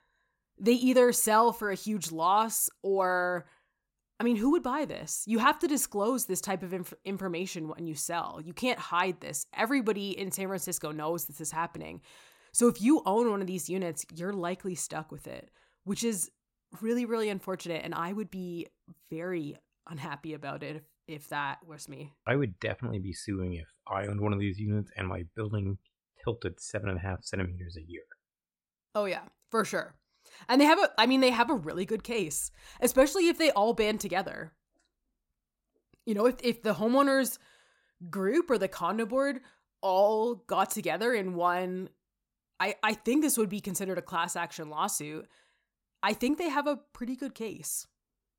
They either sell for a huge loss or, I mean, who would buy this? You have to disclose this type of inf- information when you sell. You can't hide this. Everybody in San Francisco knows this is happening. So if you own one of these units, you're likely stuck with it, which is really, really unfortunate. And I would be very unhappy about it if that was me. I would definitely be suing if I owned one of these units and my building tilted seven and a half centimeters a year. Oh, yeah, for sure and they have a i mean they have a really good case especially if they all band together you know if, if the homeowners group or the condo board all got together in one I, I think this would be considered a class action lawsuit i think they have a pretty good case